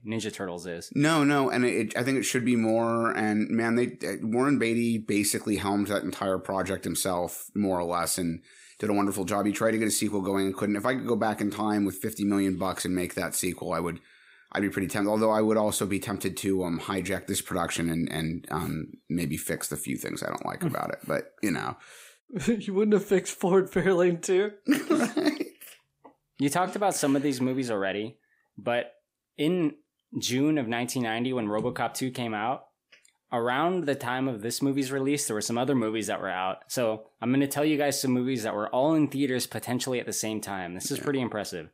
Ninja Turtles is. No, no, and it, it, I think it should be more. And man, they Warren Beatty basically helmed that entire project himself, more or less, and did a wonderful job. He tried to get a sequel going and couldn't. If I could go back in time with fifty million bucks and make that sequel, I would. I'd be pretty tempted. Although I would also be tempted to um hijack this production and and um maybe fix the few things I don't like about it. But you know. You wouldn't have fixed Ford Fairlane 2. you talked about some of these movies already, but in June of 1990, when Robocop 2 came out, around the time of this movie's release, there were some other movies that were out. So I'm going to tell you guys some movies that were all in theaters potentially at the same time. This is pretty impressive